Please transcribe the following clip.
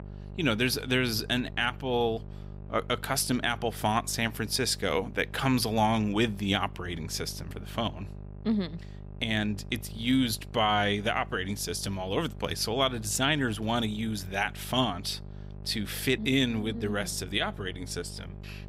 you know, there's there's an Apple, a, a custom Apple font, San Francisco, that comes along with the operating system for the phone, mm-hmm. and it's used by the operating system all over the place. So a lot of designers want to use that font to fit mm-hmm. in with the rest of the operating system.